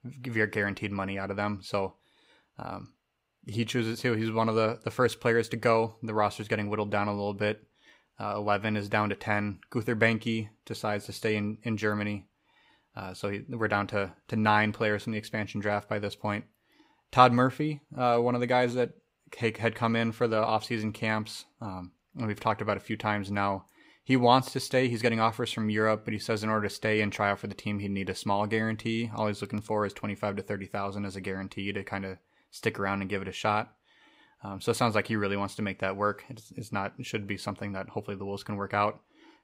guaranteed money out of them so um, he chooses to he's one of the, the first players to go the roster's getting whittled down a little bit uh, 11 is down to 10 Banky decides to stay in, in germany uh, so he, we're down to, to nine players in the expansion draft by this point Todd Murphy uh, one of the guys that had come in for the offseason camps um, and we've talked about it a few times now he wants to stay he's getting offers from europe but he says in order to stay and try out for the team he'd need a small guarantee all he's looking for is 25 to thirty thousand as a guarantee to kind of stick around and give it a shot um, so it sounds like he really wants to make that work it's, it's not it should be something that hopefully the Wolves can work out